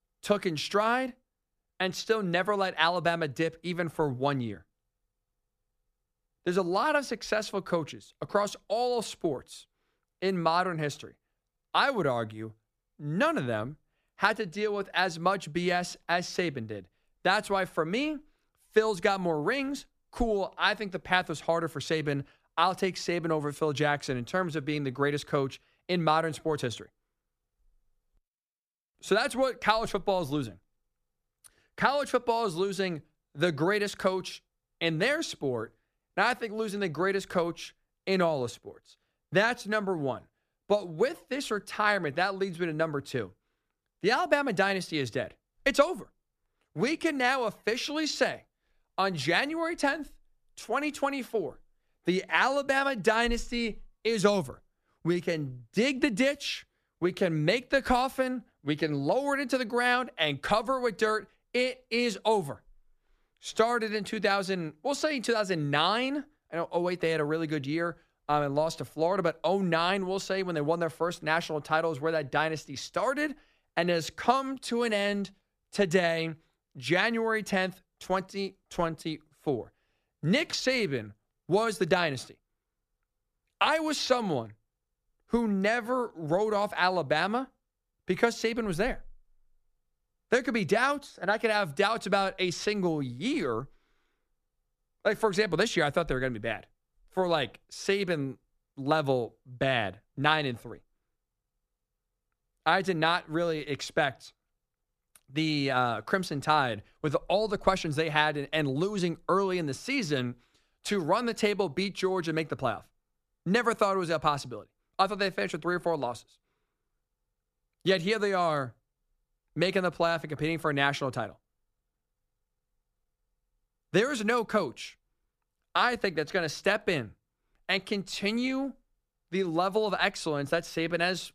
took in stride, and still never let Alabama dip even for one year. There's a lot of successful coaches across all sports in modern history. I would argue, none of them. Had to deal with as much BS as Saban did. That's why for me, Phil's got more rings. Cool. I think the path was harder for Saban. I'll take Saban over Phil Jackson in terms of being the greatest coach in modern sports history. So that's what college football is losing. College football is losing the greatest coach in their sport. And I think losing the greatest coach in all of sports. That's number one. But with this retirement, that leads me to number two the alabama dynasty is dead. it's over. we can now officially say on january 10th, 2024, the alabama dynasty is over. we can dig the ditch. we can make the coffin. we can lower it into the ground and cover it with dirt. it is over. started in 2000, we'll say in 2009. i do know oh wait, they had a really good year um, and lost to florida, but 09, we'll say when they won their first national titles where that dynasty started and has come to an end today january 10th 2024 nick saban was the dynasty i was someone who never rode off alabama because saban was there there could be doubts and i could have doubts about a single year like for example this year i thought they were going to be bad for like saban level bad 9 and 3 I did not really expect the uh, Crimson Tide, with all the questions they had and, and losing early in the season, to run the table, beat George and make the playoff. Never thought it was a possibility. I thought they finished with three or four losses. Yet here they are, making the playoff and competing for a national title. There is no coach, I think, that's going to step in and continue the level of excellence that Saban has